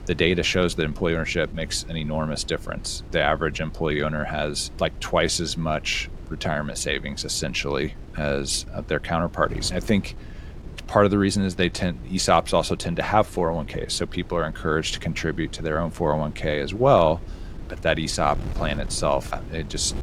the data shows that employee ownership makes an enormous difference. The average employee owner has like twice as much retirement savings, essentially, as their counterparties. I think part of the reason is they tend ESOPs also tend to have 401k so people are encouraged to contribute to their own 401k as well but that ESOP plan itself it just